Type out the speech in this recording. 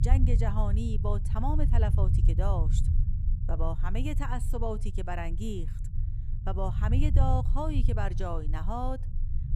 جنگ جهانی با تمام تلفاتی که داشت و با همه تعصباتی که برانگیخت و با همه داغهایی که بر جای نهاد